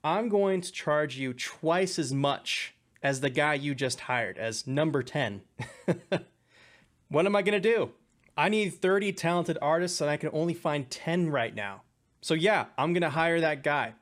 I'm going to charge you twice as much as the guy you just hired, as number 10. what am I going to do? I need 30 talented artists and I can only find 10 right now. So, yeah, I'm going to hire that guy